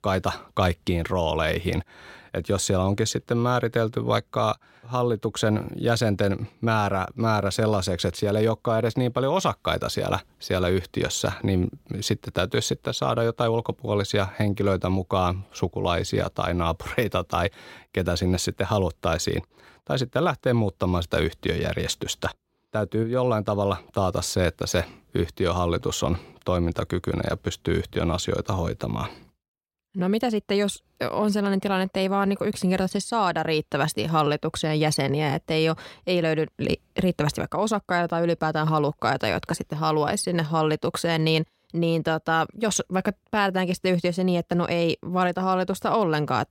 kaikkiin rooleihin. Että jos siellä onkin sitten määritelty vaikka hallituksen jäsenten määrä, määrä sellaiseksi, että siellä ei olekaan edes niin paljon osakkaita siellä, siellä yhtiössä, niin sitten täytyy sitten saada jotain ulkopuolisia henkilöitä mukaan, sukulaisia tai naapureita tai – ketä sinne sitten haluttaisiin, tai sitten lähtee muuttamaan sitä yhtiöjärjestystä. Täytyy jollain tavalla taata se, että se yhtiöhallitus on toimintakykyinen ja pystyy yhtiön asioita hoitamaan. No mitä sitten, jos on sellainen tilanne, että ei vaan niin yksinkertaisesti saada riittävästi hallitukseen jäseniä, että ei, ole, ei löydy riittävästi vaikka osakkaita tai ylipäätään halukkaita, jotka sitten haluaisi sinne hallitukseen, niin niin tota, jos vaikka päätetäänkin sitten yhtiössä niin, että no ei valita hallitusta ollenkaan,